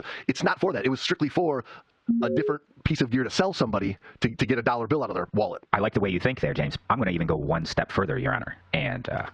it's not for that it was strictly for a different piece of gear to sell somebody to, to get a dollar bill out of their wallet i like the way you think there james i'm going to even go one step further your honor and